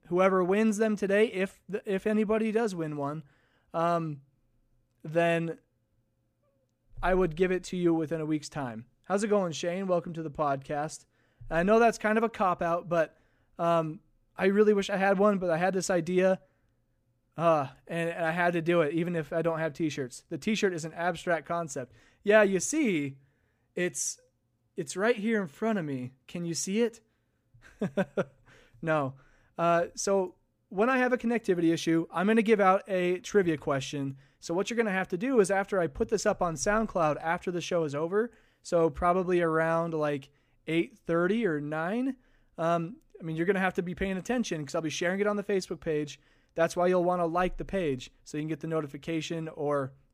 whoever wins them today, if the, if anybody does win one, um, then I would give it to you within a week's time. How's it going, Shane? Welcome to the podcast. I know that's kind of a cop out, but um, I really wish I had one, but I had this idea. Uh, and I had to do it, even if I don't have T-shirts. The T-shirt is an abstract concept. Yeah, you see, it's it's right here in front of me. Can you see it? no. Uh, so when I have a connectivity issue, I'm going to give out a trivia question. So what you're going to have to do is after I put this up on SoundCloud after the show is over. So probably around like 8:30 or 9. Um, I mean, you're going to have to be paying attention because I'll be sharing it on the Facebook page that's why you'll want to like the page so you can get the notification or